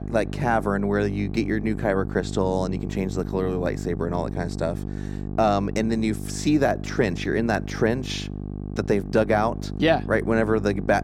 like cavern where you get your new Kyber crystal and you can change the color of the lightsaber and all that kind of stuff, um, and then you f- see that trench. You're in that trench that they've dug out. Yeah, right. Whenever the ba-